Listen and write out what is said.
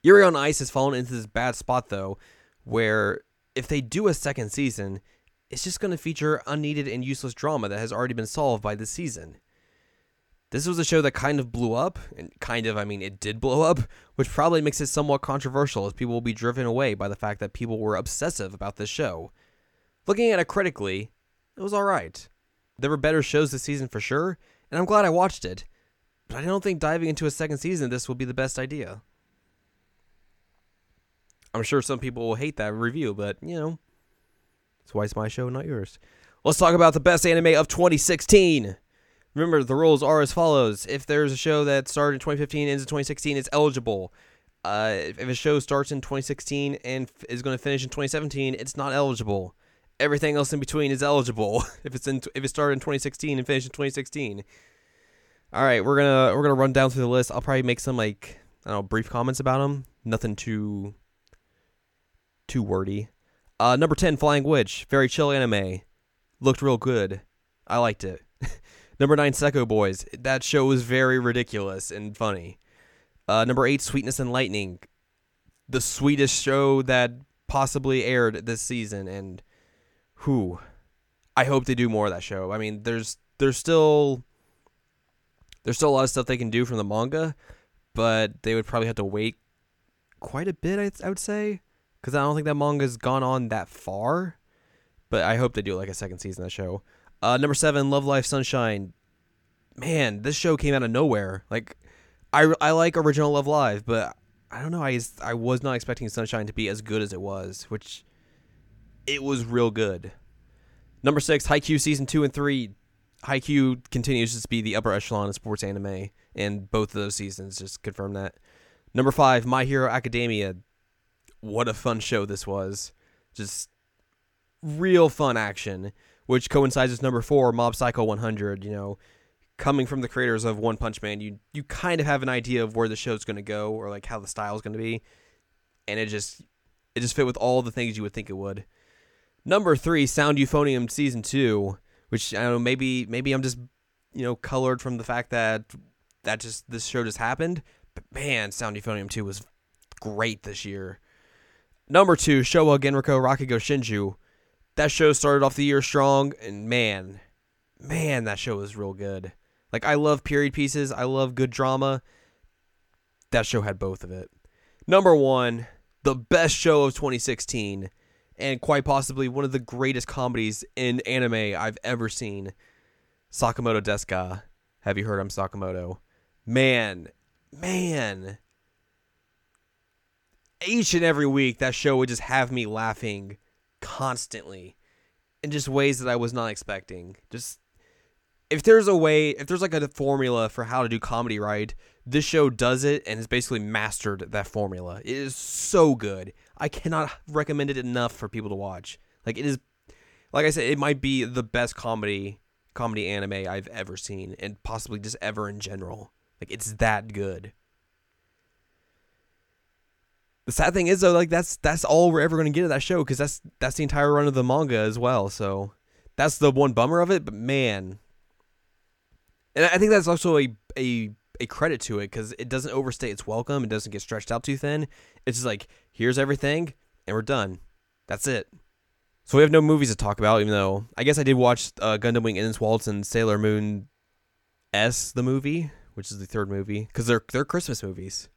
yuri on ice has fallen into this bad spot though where if they do a second season it's just going to feature unneeded and useless drama that has already been solved by this season this was a show that kind of blew up and kind of i mean it did blow up which probably makes it somewhat controversial as people will be driven away by the fact that people were obsessive about this show looking at it critically it was alright there were better shows this season for sure and i'm glad i watched it but i don't think diving into a second season of this will be the best idea I'm sure some people will hate that review, but you know, it's so why it's my show, not yours. Let's talk about the best anime of 2016. Remember, the rules are as follows: If there's a show that started in 2015, and ends in 2016, it's eligible. Uh, if, if a show starts in 2016 and f- is going to finish in 2017, it's not eligible. Everything else in between is eligible. if it's in, if it started in 2016 and finished in 2016. All right, we're gonna we're gonna run down through the list. I'll probably make some like I don't know, brief comments about them. Nothing too. Too wordy. Uh, number ten, Flying Witch. Very chill anime. Looked real good. I liked it. number nine, Secco Boys. That show was very ridiculous and funny. Uh, number eight, Sweetness and Lightning. The sweetest show that possibly aired this season. And who? I hope they do more of that show. I mean, there's there's still there's still a lot of stuff they can do from the manga, but they would probably have to wait quite a bit. I, I would say because i don't think that manga's gone on that far but i hope they do like a second season of that show uh number seven love live sunshine man this show came out of nowhere like i i like original love live but i don't know i was i was not expecting sunshine to be as good as it was which it was real good number six haikyuu season two and three haikyuu continues to be the upper echelon of sports anime And both of those seasons just confirm that number five my hero academia what a fun show this was. Just real fun action. Which coincides with number four, Mob Cycle One Hundred, you know, coming from the creators of One Punch Man, you you kind of have an idea of where the show's gonna go or like how the style is gonna be. And it just it just fit with all the things you would think it would. Number three, Sound Euphonium season two, which I don't know, maybe maybe I'm just you know, colored from the fact that that just this show just happened. But man, Sound Euphonium two was great this year. Number two, Showa Genriko Rakugo Shinju. That show started off the year strong, and man, man, that show was real good. Like, I love period pieces, I love good drama. That show had both of it. Number one, the best show of 2016, and quite possibly one of the greatest comedies in anime I've ever seen Sakamoto Deska. Have you heard I'm Sakamoto? Man, man. Each and every week that show would just have me laughing constantly in just ways that I was not expecting. Just if there's a way if there's like a formula for how to do comedy right, this show does it and has basically mastered that formula. It is so good. I cannot recommend it enough for people to watch. Like it is, like I said, it might be the best comedy comedy anime I've ever seen and possibly just ever in general. Like it's that good. The sad thing is, though, like that's that's all we're ever gonna get of that show because that's that's the entire run of the manga as well. So, that's the one bummer of it. But man, and I think that's also a a, a credit to it because it doesn't overstay its welcome. It doesn't get stretched out too thin. It's just like here's everything, and we're done. That's it. So we have no movies to talk about, even though I guess I did watch uh, Gundam Wing Inns, Waltz and Sailor Moon S, the movie, which is the third movie because they're they're Christmas movies.